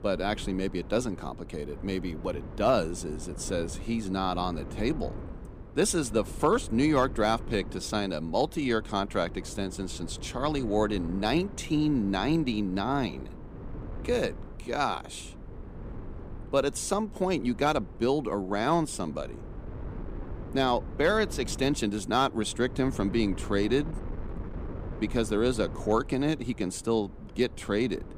But actually, maybe it doesn't complicate it. Maybe what it does is it says he's not on the table. This is the first New York draft pick to sign a multi year contract extension since Charlie Ward in 1999. Good gosh. But at some point, you got to build around somebody. Now Barrett's extension does not restrict him from being traded because there is a quirk in it. he can still get traded.